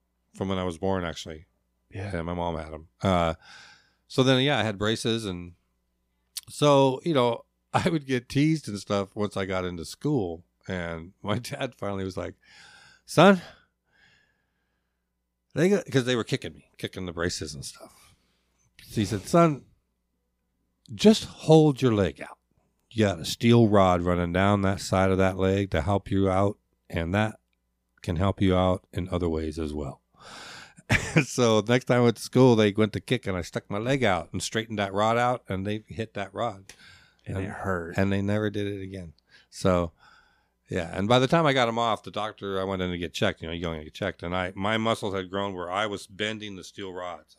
from when I was born, actually. Yeah, and my mom had them. Uh, so then, yeah, I had braces, and so you know I would get teased and stuff once I got into school. And my dad finally was like, "Son, they because they were kicking me, kicking the braces and stuff." So he said, "Son, just hold your leg out." You got a steel rod running down that side of that leg to help you out. And that can help you out in other ways as well. so, next time I went to school, they went to kick and I stuck my leg out and straightened that rod out and they hit that rod. And, and it hurt. And they never did it again. So, yeah. And by the time I got them off, the doctor, I went in to get checked. You know, you're going to get checked. And I my muscles had grown where I was bending the steel rods.